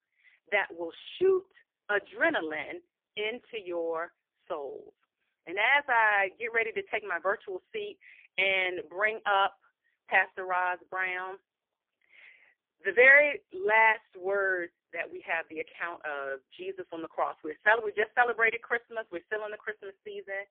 That will shoot adrenaline into your souls. And as I get ready to take my virtual seat and bring up Pastor Roz Brown, the very last words that we have the account of Jesus on the cross we're cel- we just celebrated Christmas, we're still in the Christmas season,